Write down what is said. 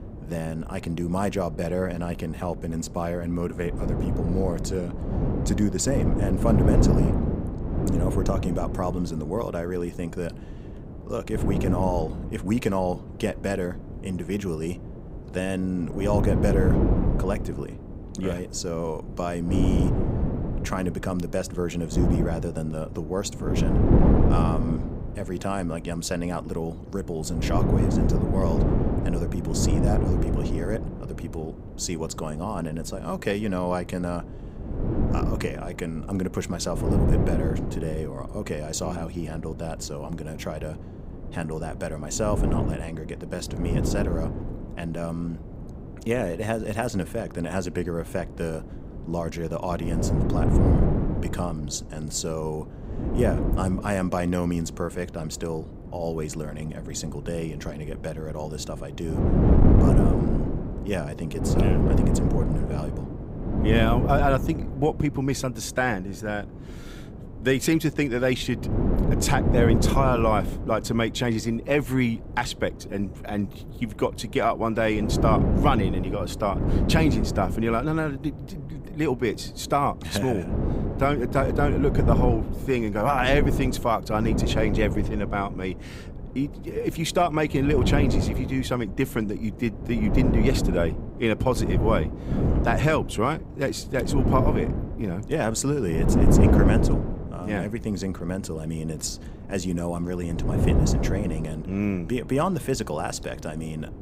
then i can do my job better and i can help and inspire and motivate other people more to, to do the same and fundamentally you know if we're talking about problems in the world i really think that look if we can all if we can all get better individually then we all get better collectively yeah. Right. So by me trying to become the best version of Zuby rather than the, the worst version, um, every time, like I'm sending out little ripples and shockwaves into the world, and other people see that. Other people hear it. Other people see what's going on. And it's like, okay, you know, I can, uh, uh okay, I can, I'm going to push myself a little bit better today. Or, okay, I saw mm-hmm. how he handled that. So I'm going to try to handle that better myself and not let anger get the best of me, et cetera. And, um, yeah, it has it has an effect, and it has a bigger effect the larger the audience and the platform becomes. And so, yeah, I'm I am by no means perfect. I'm still always learning every single day and trying to get better at all this stuff I do. But um, yeah, I think it's yeah. um, I think it's important and valuable. Yeah, and I, I think what people misunderstand is that they seem to think that they should attack their entire life like to make changes in every aspect and, and you've got to get up one day and start running and you've got to start changing mm. stuff and you're like no no d- d- little bits start small yeah. don't, don't don't look at the whole thing and go oh, everything's fucked i need to change everything about me if you start making little changes if you do something different that you did that you didn't do yesterday in a positive way mm-hmm. that helps right that's that's all part of it you know yeah absolutely it's it's incremental uh, yeah. Everything's incremental. I mean, it's as you know, I'm really into my fitness and training. And mm. be, beyond the physical aspect, I mean,